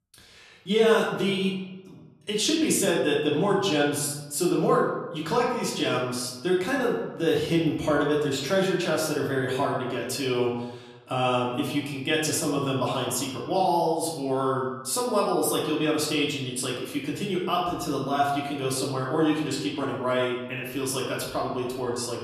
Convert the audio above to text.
Yeah, the it should be said that the more gems, so the more you collect these gems, they're kind of the hidden part of it. There's treasure chests that are very hard to get to. Um, if you can get to some of them behind secret walls, or some levels like you'll be on a stage, and it's like if you continue up and to the left, you can go somewhere, or you can just keep running right, and it feels like that's probably towards like